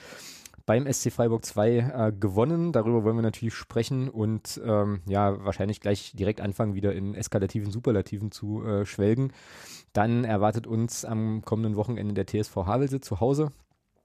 beim SC Freiburg 2 äh, gewonnen, darüber wollen wir natürlich sprechen und ähm, ja, wahrscheinlich gleich direkt anfangen wieder in eskalativen, superlativen zu äh, schwelgen. Dann erwartet uns am kommenden Wochenende der TSV Havelse zu Hause,